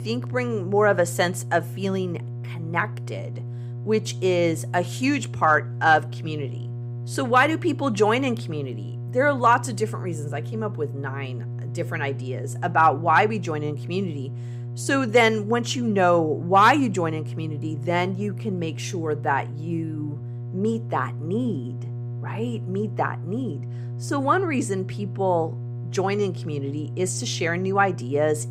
bring more of a sense of feeling connected which is a huge part of community so why do people join in community there are lots of different reasons i came up with nine different ideas about why we join in community so, then once you know why you join in community, then you can make sure that you meet that need, right? Meet that need. So, one reason people join in community is to share new ideas,